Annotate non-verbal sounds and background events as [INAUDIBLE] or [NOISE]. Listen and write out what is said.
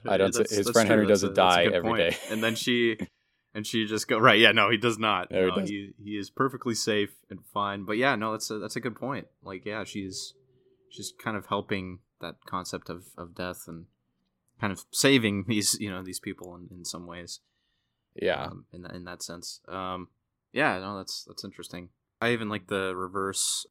i don't that's, his that's friend henry true. doesn't a, die a every point. day [LAUGHS] and then she and she just go right yeah no he does not no, no, he, he is perfectly safe and fine but yeah no that's a, that's a good point like yeah she's she's kind of helping that concept of of death and kind of saving these you know these people in, in some ways yeah um, in, in that sense um yeah no that's that's interesting I even like the reverse